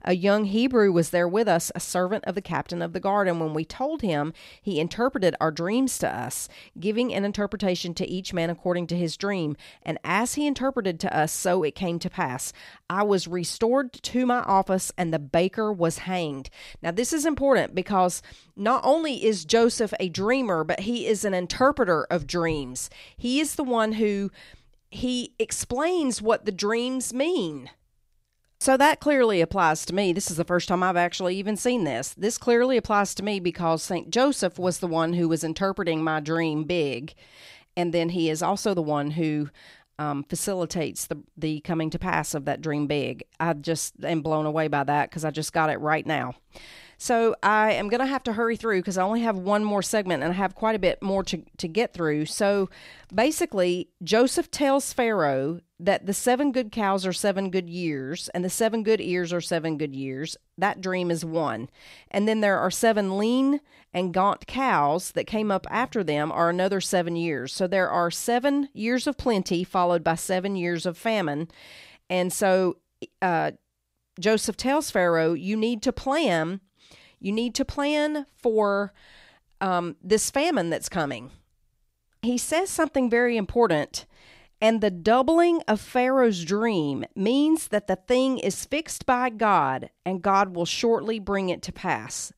A young Hebrew was there with us, a servant of the captain of the guard, and when we told him, he interpreted our dreams to us, giving an interpretation to each man according to his dream, and as he interpreted to us, so it came to pass. I was restored to my office and the baker was hanged. Now this is important because not only is Joseph a dreamer, but he is an interpreter of dreams. He is the one who he explains what the dreams mean. So that clearly applies to me. This is the first time I've actually even seen this. This clearly applies to me because Saint Joseph was the one who was interpreting my dream big, and then he is also the one who um, facilitates the the coming to pass of that dream big. I just am blown away by that because I just got it right now. So, I am going to have to hurry through because I only have one more segment and I have quite a bit more to, to get through. So, basically, Joseph tells Pharaoh that the seven good cows are seven good years and the seven good ears are seven good years. That dream is one. And then there are seven lean and gaunt cows that came up after them are another seven years. So, there are seven years of plenty followed by seven years of famine. And so, uh, Joseph tells Pharaoh, you need to plan. You need to plan for um, this famine that's coming. He says something very important, and the doubling of Pharaoh's dream means that the thing is fixed by God, and God will shortly bring it to pass.